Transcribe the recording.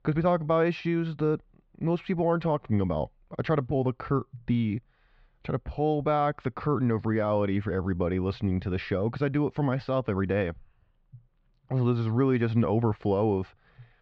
we talk about issues that most people aren't talking about. I try to pull the cur- the try to pull back the curtain of reality for everybody listening to the show. Because I do it for myself every day. So, this is really just an overflow of